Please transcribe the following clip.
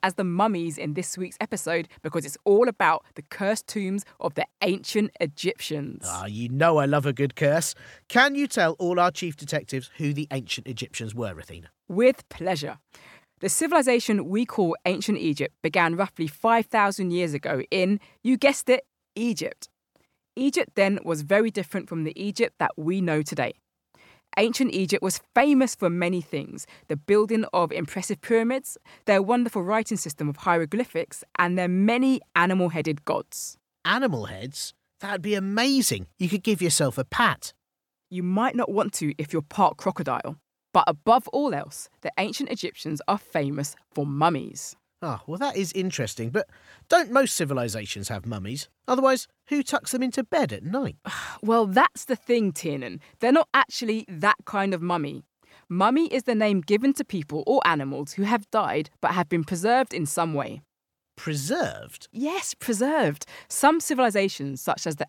as the mummies in this week's episode because it's all about the cursed tombs of the ancient Egyptians. Ah, you know I love a good curse. Can you tell all our chief detectives who the ancient Egyptians were, Athena? With pleasure. The civilization we call ancient Egypt began roughly five thousand years ago in, you guessed it, Egypt. Egypt then was very different from the Egypt that we know today. Ancient Egypt was famous for many things the building of impressive pyramids, their wonderful writing system of hieroglyphics, and their many animal headed gods. Animal heads? That'd be amazing. You could give yourself a pat. You might not want to if you're part crocodile. But above all else, the ancient Egyptians are famous for mummies. Ah, oh, well that is interesting, but don't most civilizations have mummies? Otherwise, who tucks them into bed at night? Well that's the thing, Tiernan. They're not actually that kind of mummy. Mummy is the name given to people or animals who have died but have been preserved in some way. Preserved? Yes, preserved. Some civilizations, such as the